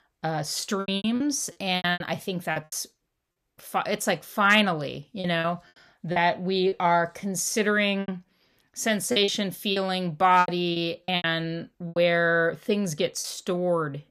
Uh, streams and I think that's fi- it's like finally, you know, that we are considering sensation, feeling, body, and where things get stored